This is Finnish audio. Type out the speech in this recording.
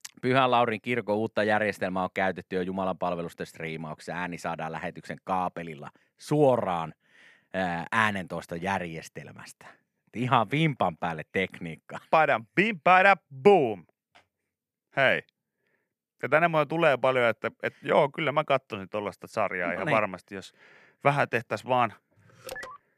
Pyhän Laurin kirkon uutta järjestelmää on käytetty jo Jumalan palvelusten striimauksessa. Ääni saadaan lähetyksen kaapelilla suoraan äänentoistojärjestelmästä. Ihan vimpan päälle tekniikka. Päähän, bimpäähän, boom! Hei. Ja tänne mulla tulee paljon, että, että joo, kyllä mä katson tuollaista sarjaa no ihan niin. varmasti, jos vähän tehtäisiin vaan